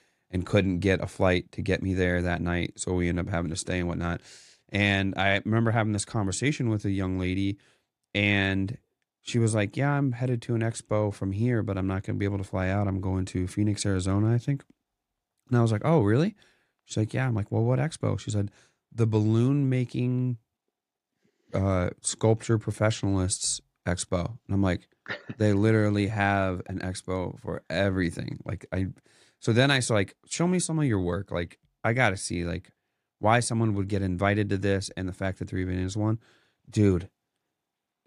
and couldn't get a flight to get me there that night so we ended up having to stay and whatnot and I remember having this conversation with a young lady and she was like, Yeah, I'm headed to an expo from here, but I'm not gonna be able to fly out. I'm going to Phoenix, Arizona, I think. And I was like, Oh, really? She's like, Yeah, I'm like, Well, what expo? She said, The balloon making uh sculpture professionalists expo. And I'm like, they literally have an expo for everything. Like I so then I said, like, show me some of your work. Like, I gotta see, like why someone would get invited to this and the fact that three even is one dude